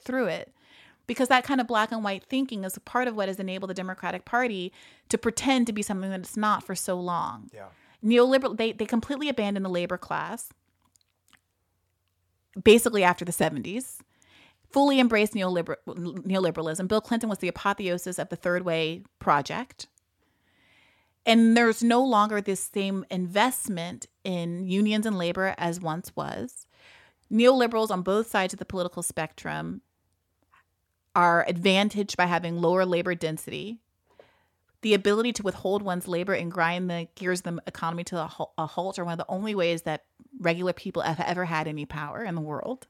through it. Because that kind of black and white thinking is a part of what has enabled the Democratic Party to pretend to be something that it's not for so long. Yeah. Neoliberal, they they completely abandoned the labor class basically after the seventies. Fully embrace neoliber- neoliberalism. Bill Clinton was the apotheosis of the Third Way Project. And there's no longer this same investment in unions and labor as once was. Neoliberals on both sides of the political spectrum are advantaged by having lower labor density. The ability to withhold one's labor and grind the gears of the economy to a, h- a halt are one of the only ways that regular people have ever had any power in the world.